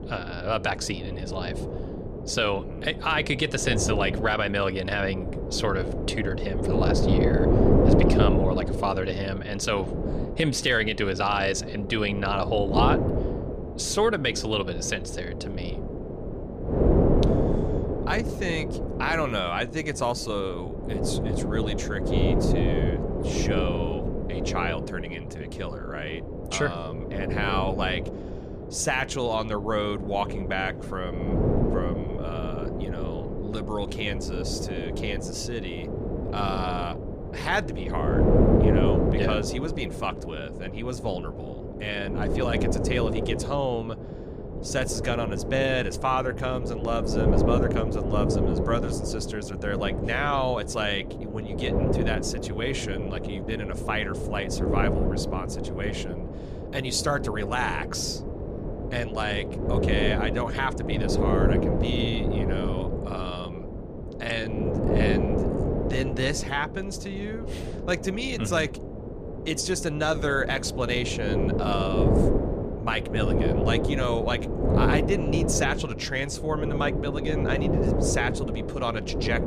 uh, backseat in his life so mm-hmm. I, I could get the sense that like rabbi milligan having sort of tutored him for the last year has become more like a father to him and so him staring into his eyes and doing not a whole lot sort of makes a little bit of sense there to me i think i don't know i think it's also it's it's really tricky to show a child turning into a killer right Sure. Um, and how like satchel on the road walking back from from uh you know liberal kansas to kansas city uh had to be hard you know because yeah. he was being fucked with and he was vulnerable and i feel like it's a tale if he gets home sets his gun on his bed his father comes and loves him his mother comes and loves him his brothers and sisters are there like now it's like when you get into that situation like you've been in a fight or flight survival response situation and you start to relax and like okay i don't have to be this hard i can be you know um and and then this happens to you like to me it's mm-hmm. like it's just another explanation of mike milligan like you know like i didn't need satchel to transform into mike milligan i needed satchel to be put on a